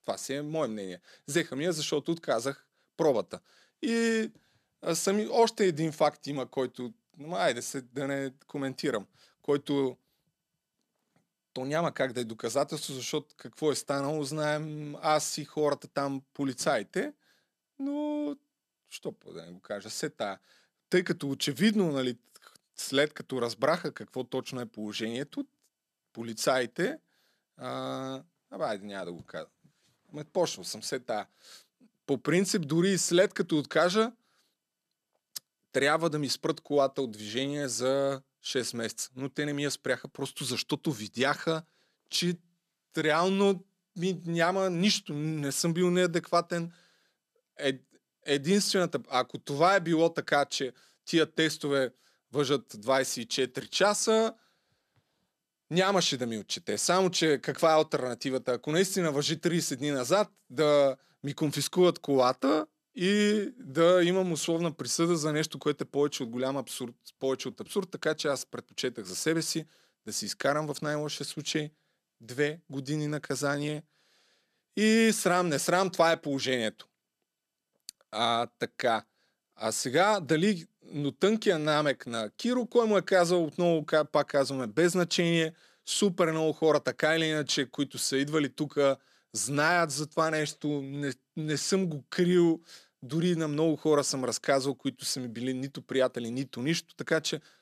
това си е мое мнение. Зеха ми я, защото отказах пробата. И... Съм и още един факт има, който айде се, да не коментирам, който то няма как да е доказателство, защото какво е станало, знаем аз и хората там, полицайите. но що да не го кажа, се та. Тъй като очевидно, нали, след като разбраха какво точно е положението, полицайите, а, а няма да го кажа. Ама е съм се та. По принцип, дори след като откажа, трябва да ми спрат колата от движение за 6 месеца. Но те не ми я спряха просто защото видяха, че реално ми няма нищо. Не съм бил неадекватен. Единствената... Ако това е било така, че тия тестове въжат 24 часа, нямаше да ми отчете. Само, че каква е альтернативата? Ако наистина въжи 30 дни назад, да ми конфискуват колата и да имам условна присъда за нещо, което е повече от голям абсурд, повече от абсурд, така че аз предпочитах за себе си да си изкарам в най лошия случай две години наказание и срам, не срам, това е положението. А така, а сега дали но тънкият намек на Киро, кой му е казал отново, пак казваме, без значение, супер е много хора, така или иначе, които са идвали тук, знаят за това нещо, не, не съм го крил, дори на много хора съм разказал, които са ми били нито приятели, нито нищо, така че